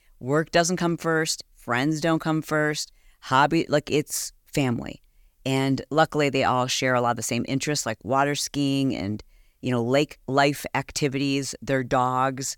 work doesn't come first, friends don't come first. hobby like it's family. and luckily, they all share a lot of the same interests like water skiing and you know, lake life activities, their dogs,